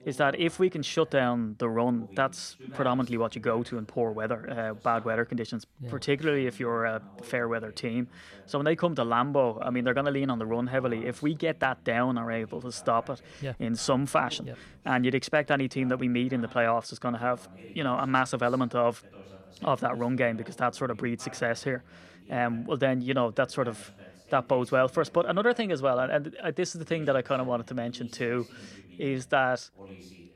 is that if we can shut down the run, that's predominantly what you go to in poor weather, uh, bad weather conditions, yeah. particularly if you're a fair weather team. So when they come to Lambeau, I mean, they're going to lean on the run heavily. If we get that down, are able to stop it yeah. in some fashion, yeah. and you'd expect any team that we meet in the playoffs is going to have you know a massive element of of that run game because that sort of breeds success here um well then you know that sort of that bodes well for us but another thing as well and, and this is the thing that i kind of wanted to mention too is that